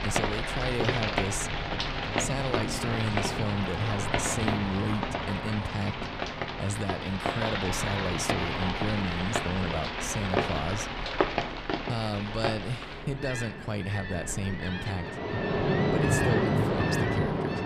And so they try to have this satellite story in this film that has the same weight and impact as that incredible satellite story in Gremlins, the one about Santa Claus. Uh, but it doesn't quite have that same impact, but it still informs the characters.